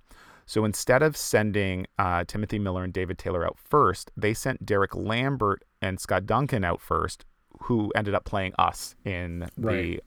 so instead of sending uh, timothy miller and david taylor out first they sent derek lambert and scott duncan out first who ended up playing us in right. the